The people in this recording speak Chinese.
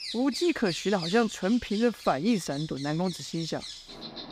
无迹可寻的，好像纯凭着反应闪躲。南公子心想